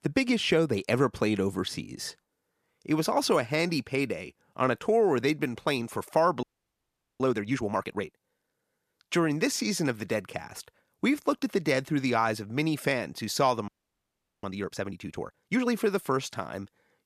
the biggest show they ever played overseas. It was also a handy payday. On a tour where they'd been playing for far below their usual market rate. During this season of the Deadcast, we've looked at the Dead through the eyes of many fans who saw them on the Europe 72 tour, usually for the first time,